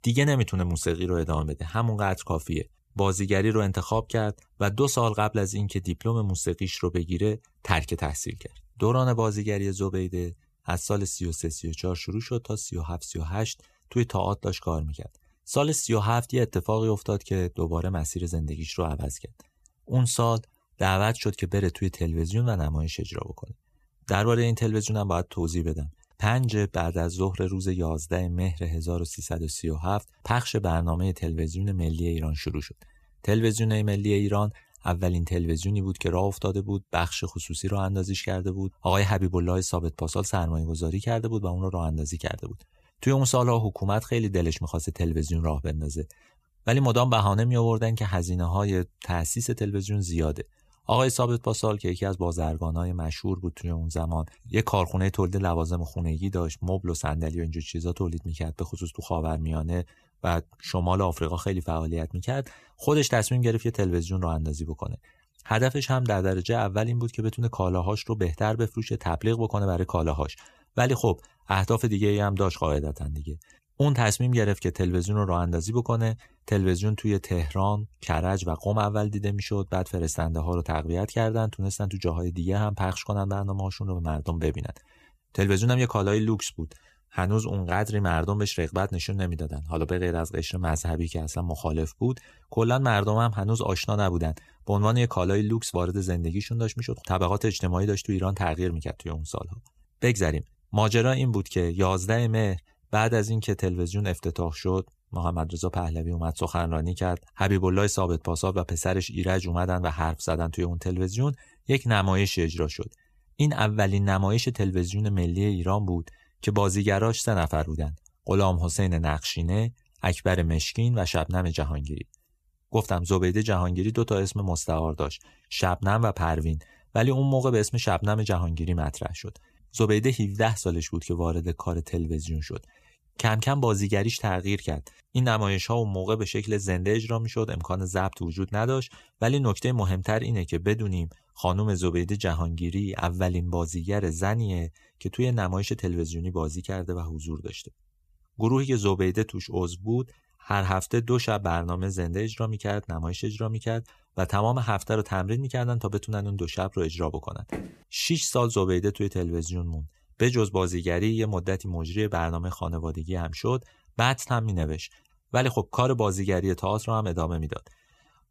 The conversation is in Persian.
دیگه نمیتونه موسیقی رو ادامه بده همونقدر کافیه بازیگری رو انتخاب کرد و دو سال قبل از اینکه دیپلم موسیقیش رو بگیره ترک تحصیل کرد دوران بازیگری زبیده از سال 33 شروع شد تا 37 38 توی تئاتر داشت کار میکرد سال 37 یه اتفاقی افتاد که دوباره مسیر زندگیش رو عوض کرد اون سال دعوت شد که بره توی تلویزیون و نمایش اجرا بکنه درباره این تلویزیون باید توضیح بدم پنج بعد از ظهر روز 11 مهر 1337 پخش برنامه تلویزیون ملی ایران شروع شد. تلویزیون ملی ایران اولین تلویزیونی بود که راه افتاده بود، بخش خصوصی را اندازیش کرده بود. آقای حبیب الله ثابت پاسال سرمایه گذاری کرده بود و اون را راه اندازی کرده بود. توی اون سالها حکومت خیلی دلش میخواست تلویزیون راه بندازه. ولی مدام بهانه میآوردن که هزینه های تأسیس تلویزیون زیاده. آقای ثابت پاسال که یکی از های مشهور بود توی اون زمان یه کارخونه تولید لوازم خونگی داشت مبل و صندلی و اینجور چیزا تولید میکرد به خصوص تو خاورمیانه و شمال آفریقا خیلی فعالیت میکرد خودش تصمیم گرفت یه تلویزیون رو اندازی بکنه هدفش هم در درجه اول این بود که بتونه کالاهاش رو بهتر بفروشه تبلیغ بکنه برای کالاهاش ولی خب اهداف دیگه هم داشت قاعدتا دیگه اون تصمیم گرفت که تلویزیون رو راه اندازی بکنه تلویزیون توی تهران کرج و قم اول دیده میشد بعد فرستنده ها رو تقویت کردن تونستن تو جاهای دیگه هم پخش کنن برنامه هاشون رو به مردم ببینن تلویزیون هم یه کالای لوکس بود هنوز اون قدری مردم بهش رغبت نشون نمیدادن حالا به غیر از قشر مذهبی که اصلا مخالف بود کلا مردم هم هنوز آشنا نبودن به عنوان یه کالای لوکس وارد زندگیشون داشت میشد طبقات اجتماعی داشت تو ایران تغییر میکرد توی اون سالها بگذریم ماجرا این بود که 11 مه بعد از اینکه تلویزیون افتتاح شد محمد رضا پهلوی اومد سخنرانی کرد حبیب الله ثابت پاساد و پسرش ایرج اومدن و حرف زدن توی اون تلویزیون یک نمایش اجرا شد این اولین نمایش تلویزیون ملی ایران بود که بازیگراش سه نفر بودن غلام حسین نقشینه اکبر مشکین و شبنم جهانگیری گفتم زبیده جهانگیری دو تا اسم مستعار داشت شبنم و پروین ولی اون موقع به اسم شبنم جهانگیری مطرح شد زبیده 17 سالش بود که وارد کار تلویزیون شد کم کم بازیگریش تغییر کرد این نمایش ها و موقع به شکل زنده اجرا می امکان ضبط وجود نداشت ولی نکته مهمتر اینه که بدونیم خانم زبیده جهانگیری اولین بازیگر زنیه که توی نمایش تلویزیونی بازی کرده و حضور داشته گروهی که زبیده توش عضو بود هر هفته دو شب برنامه زنده اجرا می کرد نمایش اجرا می کرد و تمام هفته رو تمرین می کردن تا بتونن اون دو شب رو اجرا بکنند. 6 سال زبیده توی تلویزیون موند به جز بازیگری یه مدتی مجری برنامه خانوادگی هم شد بعد هم می ولی خب کار بازیگری تاعت رو هم ادامه میداد.